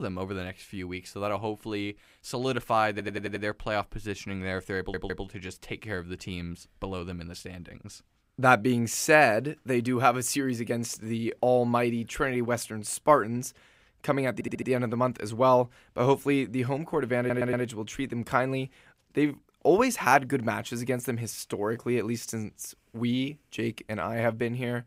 them over the next few weeks so that'll hopefully solidify their playoff positioning there if they're able to just take care of the teams below them in the standings that being said they do have a series against the almighty trinity western spartans coming at the end of the month as well but hopefully the home court advantage will treat them kindly they've always had good matches against them historically at least since we jake and i have been here